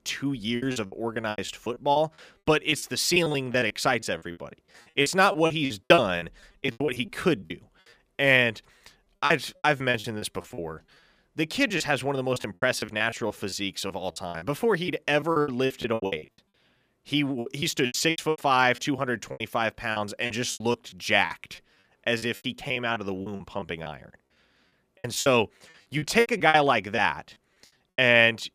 2 years of organized football, but it's the ceiling that excites everybody. It's not what he's done, it's what he could do. And I've, I've mentioned this before. The kid just has one of the most impressive natural physiques of all time before he'd ever lifted a weight. He he stood six foot five, two hundred twenty five pounds, and just looked jacked, as if he came out of the womb pumping iron. And so, you take a guy like that, and